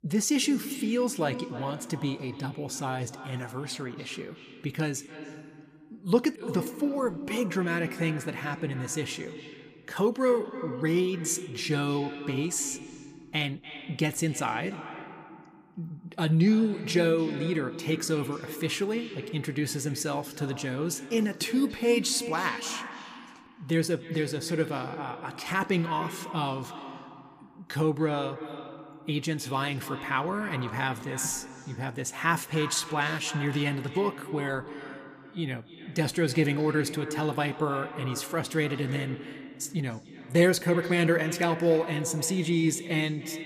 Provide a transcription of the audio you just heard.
this issue feels like it wants to be a double-sized anniversary issue because look at the four big dramatic things that happen in this issue cobra raids joe base and gets inside a new joe leader takes over officially like introduces himself to the joes in a two-page splash there's a there's a sort of a capping a, a off of cobra agents vying for power and you have this you have this half page splash near the end of the book where you know Destro's giving orders to a Televiper and he's frustrated and then you know there's Cobra Commander and Scalpel and some CGs and